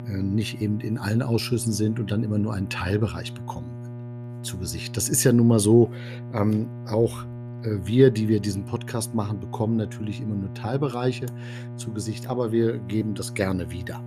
äh, nicht eben in allen Ausschüssen sind und dann immer nur einen Teilbereich bekommen zu Gesicht. Das ist ja nun mal so, ähm, auch äh, wir, die wir diesen Podcast machen, bekommen natürlich immer nur Teilbereiche zu Gesicht, aber wir geben das gerne wieder.